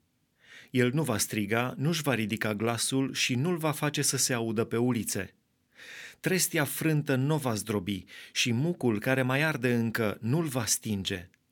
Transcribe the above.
El nu va striga, nu-și va ridica glasul și nu-l va face să se audă pe ulițe. Trestia frântă nu n-o va zdrobi și mucul care mai arde încă nu-l va stinge.